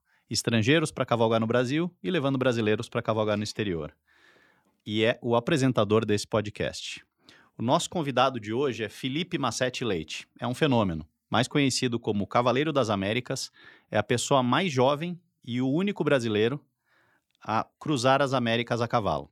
estrangeiros para cavalgar no Brasil e levando brasileiros para cavalgar no exterior. E é o apresentador desse podcast. O nosso convidado de hoje é Felipe Massetti Leite. É um fenômeno, mais conhecido como Cavaleiro das Américas, é a pessoa mais jovem. E o único brasileiro a cruzar as Américas a cavalo.